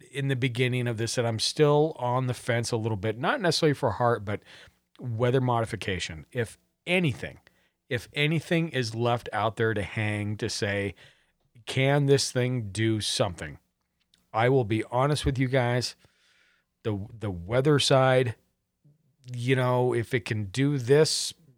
in the beginning of this that I'm still on the fence a little bit, not necessarily for heart, but weather modification. If anything, if anything is left out there to hang to say, can this thing do something? I will be honest with you guys. The the weather side, you know if it can do this